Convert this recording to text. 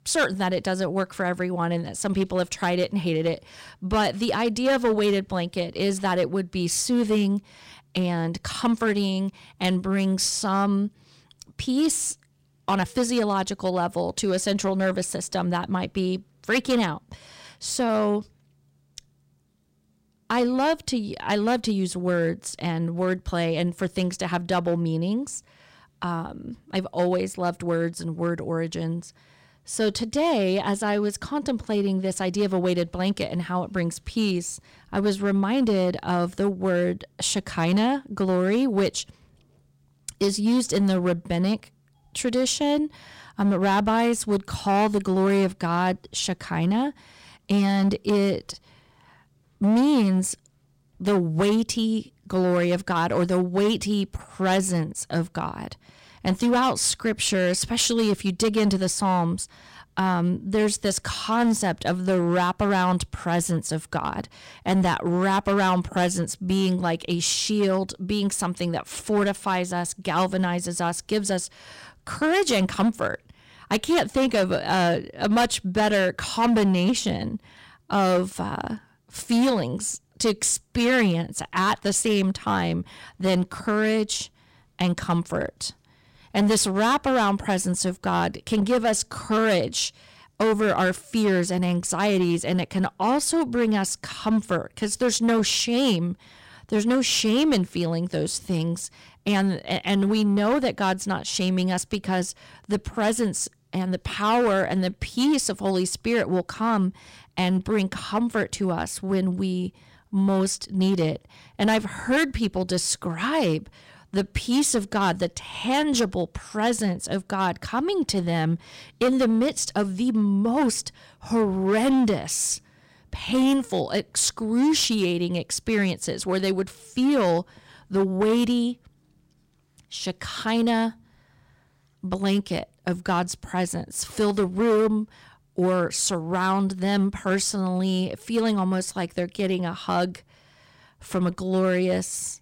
certain that it doesn't work for everyone and that some people have tried it and hated it. But the idea of a weighted blanket is that it would be soothing and comforting and bring some peace on a physiological level to a central nervous system that might be freaking out. So I love to I love to use words and wordplay and for things to have double meanings. Um, I've always loved words and word origins. So today, as I was contemplating this idea of a weighted blanket and how it brings peace, I was reminded of the word Shekinah, glory, which is used in the rabbinic tradition. Um, rabbis would call the glory of God Shekinah, and it means the weighty. Glory of God or the weighty presence of God. And throughout scripture, especially if you dig into the Psalms, um, there's this concept of the wraparound presence of God. And that wraparound presence being like a shield, being something that fortifies us, galvanizes us, gives us courage and comfort. I can't think of a, a much better combination of uh, feelings. To experience at the same time, then courage and comfort. And this wraparound presence of God can give us courage over our fears and anxieties. And it can also bring us comfort because there's no shame. There's no shame in feeling those things. And and we know that God's not shaming us because the presence and the power and the peace of Holy Spirit will come and bring comfort to us when we most need it and i've heard people describe the peace of god the tangible presence of god coming to them in the midst of the most horrendous painful excruciating experiences where they would feel the weighty shekinah blanket of god's presence fill the room or surround them personally, feeling almost like they're getting a hug from a glorious